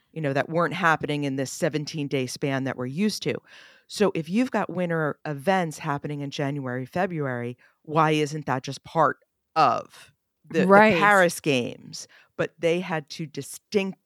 you know, that weren't happening in this 17 day span that we're used to. So if you've got winter events happening in January, February, why isn't that just part of the, right. the Paris Games? But they had to